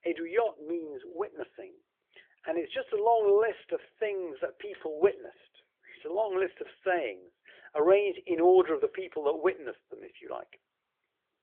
eduyot means witnessing and it's just a long list of things that people witnessed it's a long list of sayings arranged in order of the people that witnessed them if you like